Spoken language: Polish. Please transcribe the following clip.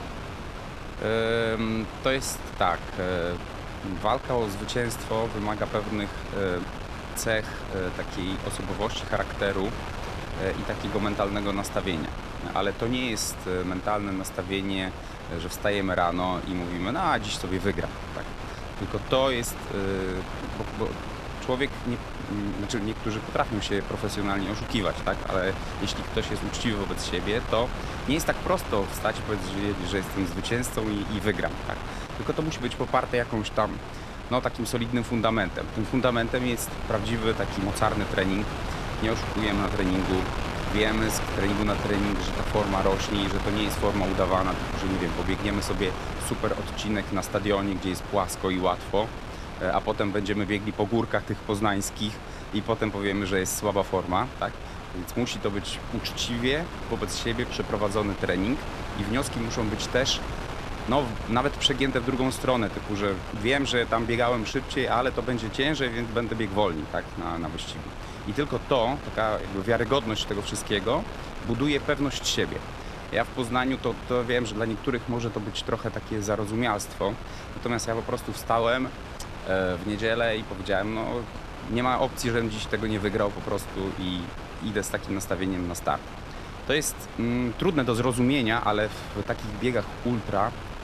To jest tak. Walka o zwycięstwo wymaga pewnych cech takiej osobowości, charakteru i takiego mentalnego nastawienia. Ale to nie jest mentalne nastawienie, że wstajemy rano i mówimy: No, a dziś sobie wygram. Tak? Tylko to jest. Bo, bo Człowiek, nie, znaczy niektórzy potrafią się profesjonalnie oszukiwać, tak? Ale jeśli ktoś jest uczciwy wobec siebie, to nie jest tak prosto wstać i powiedzieć, że jestem zwycięzcą i, i wygram. Tak? Tylko to musi być poparte jakimś tam, no takim solidnym fundamentem. Tym fundamentem jest prawdziwy, taki mocarny trening. Nie oszukujemy na treningu wiemy z treningu na trening że ta forma rośnie i że to nie jest forma udawana typu że nie wiem pobiegniemy sobie super odcinek na stadionie gdzie jest płasko i łatwo a potem będziemy biegli po górkach tych poznańskich i potem powiemy że jest słaba forma tak więc musi to być uczciwie wobec siebie przeprowadzony trening i wnioski muszą być też no, nawet przegięte w drugą stronę, typu, że wiem, że tam biegałem szybciej, ale to będzie ciężej, więc będę biegł wolniej, tak, na, na wyścigu. I tylko to, taka jakby wiarygodność tego wszystkiego, buduje pewność siebie. Ja w Poznaniu to, to wiem, że dla niektórych może to być trochę takie zarozumialstwo, natomiast ja po prostu wstałem w niedzielę i powiedziałem, no, nie ma opcji, żebym dziś tego nie wygrał po prostu i... Idę z takim nastawieniem na start. To jest mm, trudne do zrozumienia, ale w takich biegach ultra,